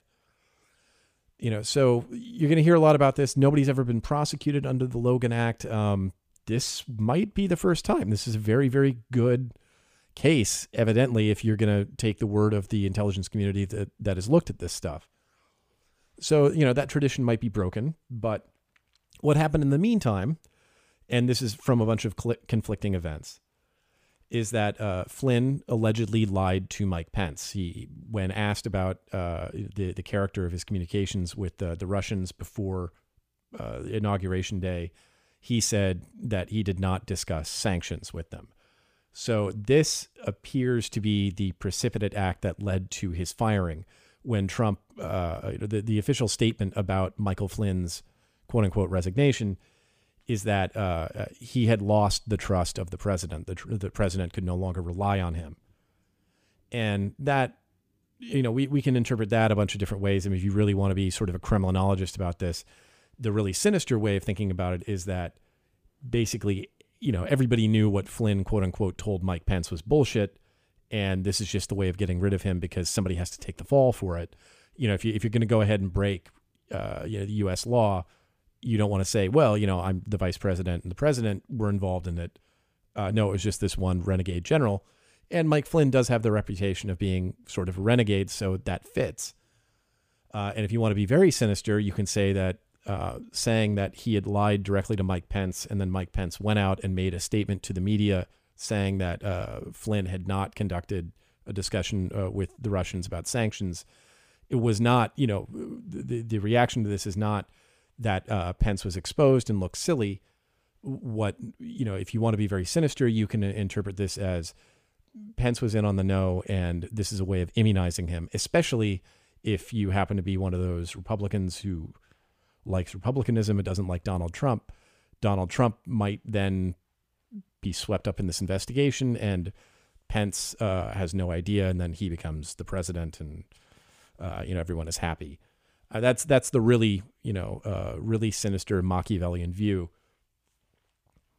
You know, so you're going to hear a lot about this. Nobody's ever been prosecuted under the Logan Act. Um, this might be the first time. This is a very, very good. Case, evidently, if you're going to take the word of the intelligence community that, that has looked at this stuff. So, you know, that tradition might be broken. But what happened in the meantime, and this is from a bunch of cl- conflicting events, is that uh, Flynn allegedly lied to Mike Pence. He, when asked about uh, the, the character of his communications with uh, the Russians before uh, inauguration day, he said that he did not discuss sanctions with them so this appears to be the precipitate act that led to his firing when trump uh, the, the official statement about michael flynn's quote-unquote resignation is that uh, he had lost the trust of the president the, the president could no longer rely on him and that you know we, we can interpret that a bunch of different ways I and mean, if you really want to be sort of a criminologist about this the really sinister way of thinking about it is that basically you know, everybody knew what Flynn "quote unquote" told Mike Pence was bullshit, and this is just the way of getting rid of him because somebody has to take the fall for it. You know, if you are going to go ahead and break, uh, you know, the U.S. law, you don't want to say, "Well, you know, I'm the vice president and the president were involved in it." Uh, no, it was just this one renegade general, and Mike Flynn does have the reputation of being sort of renegade, so that fits. Uh, and if you want to be very sinister, you can say that. Uh, saying that he had lied directly to Mike Pence, and then Mike Pence went out and made a statement to the media saying that uh, Flynn had not conducted a discussion uh, with the Russians about sanctions. It was not, you know, the, the reaction to this is not that uh, Pence was exposed and looked silly. What, you know, if you want to be very sinister, you can interpret this as Pence was in on the no, and this is a way of immunizing him, especially if you happen to be one of those Republicans who. Likes republicanism, it doesn't like Donald Trump. Donald Trump might then be swept up in this investigation, and Pence uh, has no idea and then he becomes the president and uh, you know everyone is happy. Uh, that's That's the really, you know, uh, really sinister Machiavellian view. Uh,